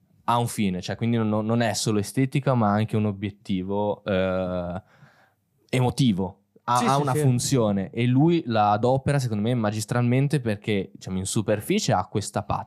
un fine, cioè quindi non, non è solo estetica, ma anche un obiettivo. Uh, emotivo ha, sì, ha sì, una sì, funzione sì. e lui la adopera. Secondo me, magistralmente perché diciamo, in superficie ha questa